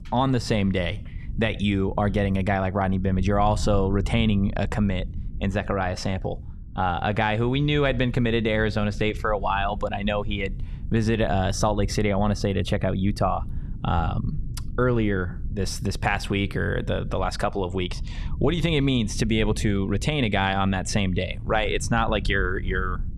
on the same day that you are getting a guy like Rodney Bimmage you're also retaining a commit in Zechariah Sample, uh, a guy who we knew had been committed to Arizona State for a while, but I know he had visited uh, Salt Lake City. I want to say to check out Utah um, earlier this this past week or the the last couple of weeks. What do you think it means to be able to retain a guy on that same day? Right, it's not like you're you're